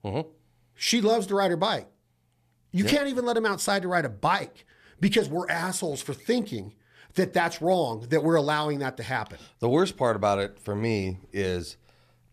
She loves to ride her bike. You yep. can't even let him outside to ride a bike because we're assholes for thinking that that's wrong that we're allowing that to happen the worst part about it for me is